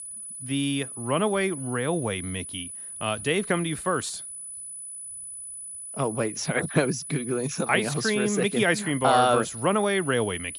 the Runaway Railway Mickey. Uh, Dave, come to you first. Oh, wait, sorry. I was Googling something. Ice else cream for a second. Mickey Ice Cream Bar uh, versus Runaway Railway